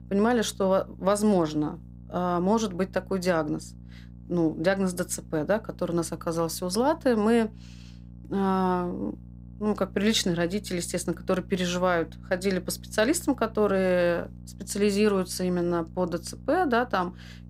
понимали, что, возможно, может быть такой диагноз, ну, диагноз ДЦП, да, который у нас оказался у Златы. Мы ну, как приличные родители, естественно, которые переживают, ходили по специалистам, которые специализируются именно по ДЦП, да, там,